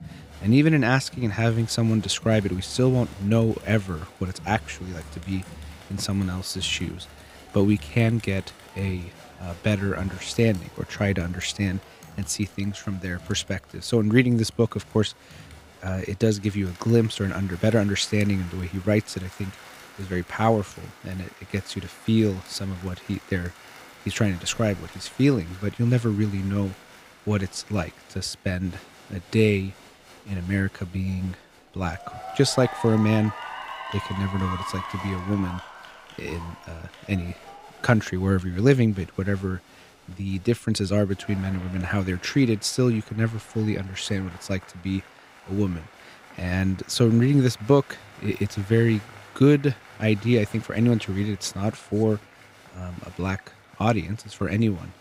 And even in asking and having someone describe it, we still won't know ever what it's actually like to be in someone else's shoes but we can get a, a better understanding or try to understand and see things from their perspective so in reading this book of course uh, it does give you a glimpse or an under better understanding of the way he writes it i think is very powerful and it, it gets you to feel some of what he there he's trying to describe what he's feeling but you'll never really know what it's like to spend a day in america being black just like for a man they can never know what it's like to be a woman in uh, any country, wherever you're living, but whatever the differences are between men and women, how they're treated, still you can never fully understand what it's like to be a woman. And so, in reading this book, it's a very good idea, I think, for anyone to read it. It's not for um, a black audience; it's for anyone